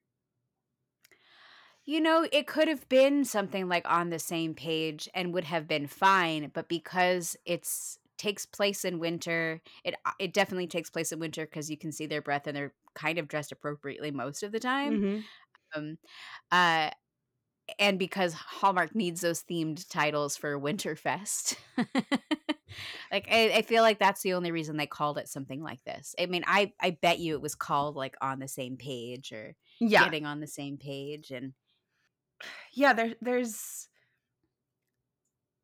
you know it could have been something like on the same page and would have been fine but because it's takes place in winter it, it definitely takes place in winter because you can see their breath and they're kind of dressed appropriately most of the time mm-hmm. um, uh, and because hallmark needs those themed titles for winterfest Like I, I feel like that's the only reason they called it something like this. I mean I, I bet you it was called like on the same page or yeah. getting on the same page and Yeah, there there's